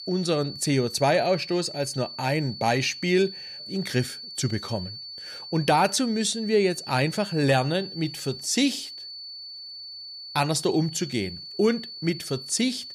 unseren CO2-Ausstoß als nur ein Beispiel in Griff zu bekommen. Und dazu müssen wir jetzt einfach lernen, mit Verzicht anders umzugehen und mit Verzicht,